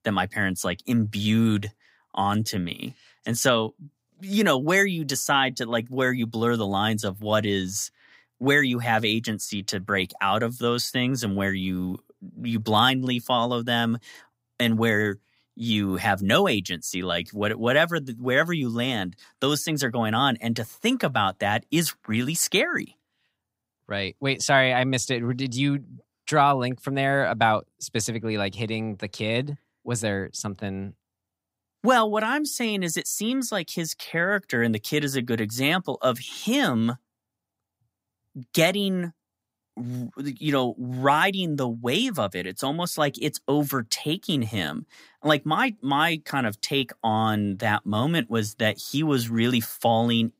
that my parents like imbued onto me, and so you know where you decide to like where you blur the lines of what is where you have agency to break out of those things and where you you blindly follow them, and where you have no agency, like whatever, wherever you land, those things are going on. And to think about that is really scary. Right. Wait, sorry, I missed it. Did you draw a link from there about specifically like hitting the kid? Was there something? Well, what I'm saying is it seems like his character and the kid is a good example of him getting you know riding the wave of it it's almost like it's overtaking him like my my kind of take on that moment was that he was really falling